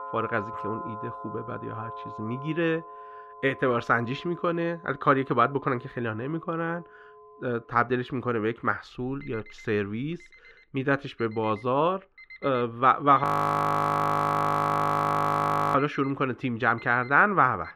فارغ از اون ایده خوبه بعد یا هر چیز میگیره اعتبار سنجیش میکنه کاری که باید بکنن که خیلی نمیکنن تبدیلش میکنه به یک محصول یا سرویس میدتش به بازار و, و, حالا شروع میکنه تیم جمع کردن و و